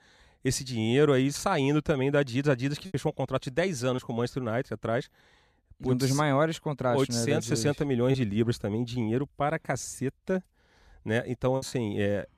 esse dinheiro aí saindo também da Adidas, a Adidas que fechou um contrato de 10 anos com o Manchester United atrás. Um put- dos maiores contratos, né, de 860 milhões hoje. de libras também dinheiro para a caceta, né? Então, assim, é